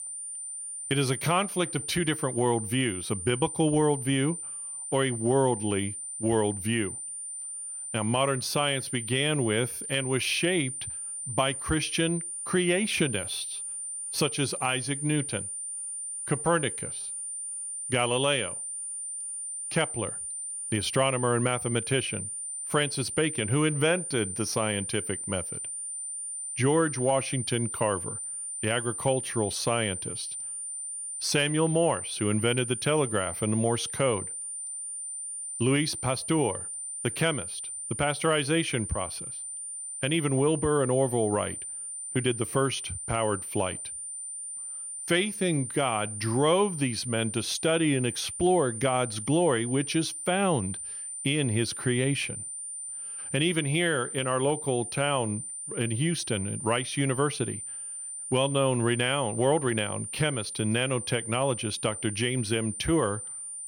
It is a conflict of two different worldviews a biblical worldview or a worldly worldview. Now, modern science began with and was shaped by Christian creationists such as Isaac Newton, Copernicus, Galileo, Kepler the astronomer and mathematician Francis Bacon who invented the scientific method George Washington Carver the agricultural scientist Samuel Morse who invented the telegraph and the Morse code Louis Pasteur the chemist the pasteurization process and even Wilbur and Orville Wright who did the first powered flight Faith in God drove these men to study and explore God's glory which is found in his creation. And even here in our local town in Houston at Rice University, well-known, renowned, world-renowned chemist and nanotechnologist Dr. James M. Tour